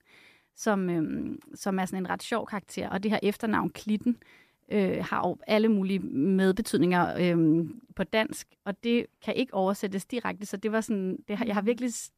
som, øh, som er sådan en ret sjov karakter, og det her efternavn Klitten øh, har jo alle mulige medbetydninger øh, på dansk, og det kan ikke oversættes direkte, så det var sådan, det har, jeg har virkelig